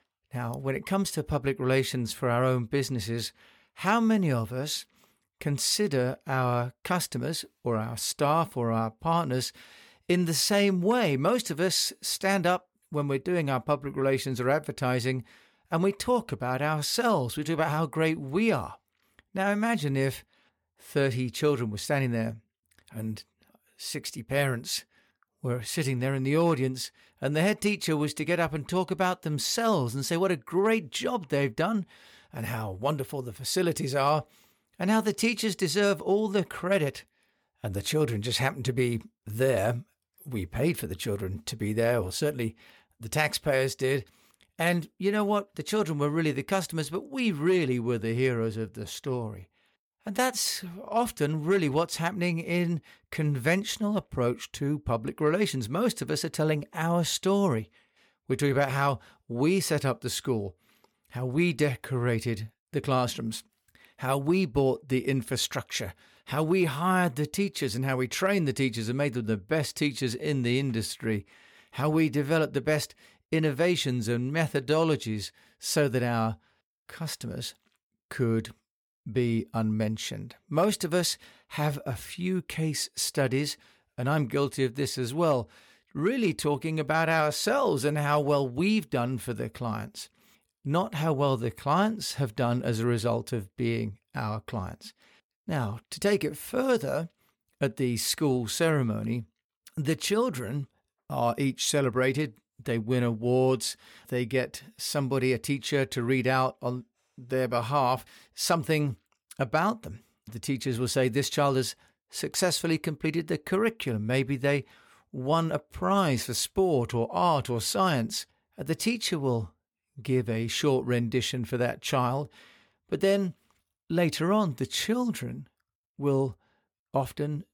now when it comes to public relations for our own businesses how many of us Consider our customers or our staff or our partners in the same way. Most of us stand up when we're doing our public relations or advertising and we talk about ourselves. We talk about how great we are. Now imagine if 30 children were standing there and 60 parents were sitting there in the audience and the head teacher was to get up and talk about themselves and say what a great job they've done and how wonderful the facilities are. And how the teachers deserve all the credit. And the children just happened to be there. We paid for the children to be there, or well, certainly the taxpayers did. And you know what? The children were really the customers, but we really were the heroes of the story. And that's often really what's happening in conventional approach to public relations. Most of us are telling our story. We're talking about how we set up the school, how we decorated the classrooms. How we bought the infrastructure, how we hired the teachers and how we trained the teachers and made them the best teachers in the industry, how we developed the best innovations and methodologies so that our customers could be unmentioned. Most of us have a few case studies, and I'm guilty of this as well, really talking about ourselves and how well we've done for the clients. Not how well the clients have done as a result of being our clients. Now, to take it further, at the school ceremony, the children are each celebrated. They win awards. They get somebody, a teacher, to read out on their behalf something about them. The teachers will say, This child has successfully completed the curriculum. Maybe they won a prize for sport or art or science. The teacher will give a short rendition for that child but then later on the children will often